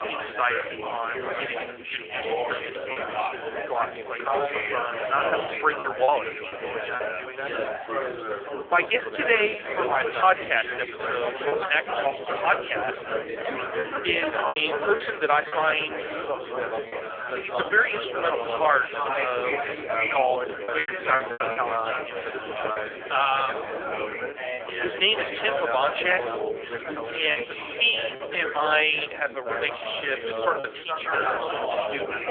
insight on getting good used equipment to be able to go out and play golf for fun and not have to break your wallet going out and doing so my guest today for my podcast episode called the Knackered golfers podcast is a person that i find he's a very instrumental part of golf here in sacramento california um his name is tim pavanchek and he and i have a relationship it's sort of a teacher sort of student